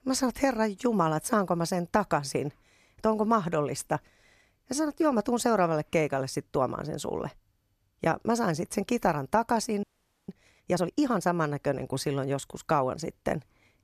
Mä sanoin, että Herran Jumala, että saanko mä sen takaisin? että onko mahdollista. Ja sanot että joo, mä tuun seuraavalle keikalle sitten tuomaan sen sulle. Ja mä sain sitten sen kitaran takaisin, ja se oli ihan samannäköinen kuin silloin joskus kauan sitten.